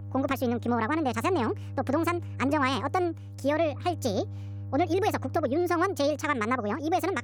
공급할 수 있는 규모라고 하는데요. 자세한 내용, 또 부동산 안정화에 어떤 기여를 할지 오늘 1부에서 국토부 윤성원 제1차관 만나보고요. 2부에서는